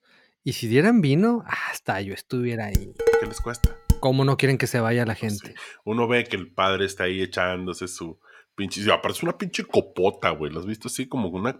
Y si dieran vino, hasta yo estuviera ahí. ¿Qué les cuesta? ¿Cómo no quieren que se vaya la gente? Sí. Uno ve que el padre está ahí echándose su pinche. Aparece sí, una pinche copota, güey. Lo has visto así como una